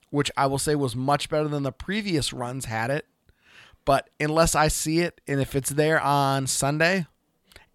which I will say was much better than the previous runs had it. But unless I see it, and if it's there on Sunday,